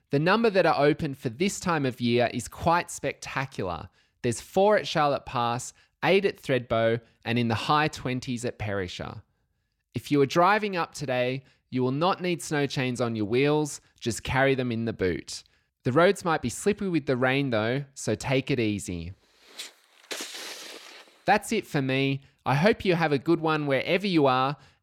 the number that are open for this time of year is quite spectacular there's four at charlotte pass eight at threadbow and in the high twenties at perisher if you are driving up today you will not need snow chains on your wheels just carry them in the boot the roads might be slippery with the rain though so take it easy that's it for me. I hope you have a good one wherever you are,